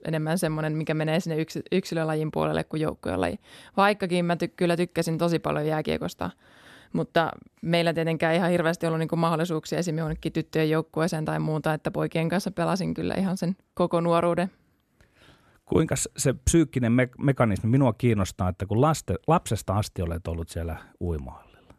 enemmän semmoinen, mikä menee sinne yks, yksilölajin puolelle kuin joukkojen laji. Vaikkakin mä ty, kyllä tykkäsin tosi paljon jääkiekosta, mutta meillä tietenkään ei ihan hirveästi ollut niin kuin mahdollisuuksia, esimerkiksi tyttöjen joukkueeseen tai muuta, että poikien kanssa pelasin kyllä ihan sen koko nuoruuden. Kuinka se psyykkinen me- mekanismi minua kiinnostaa, että kun laste, lapsesta asti olet ollut siellä uimaa?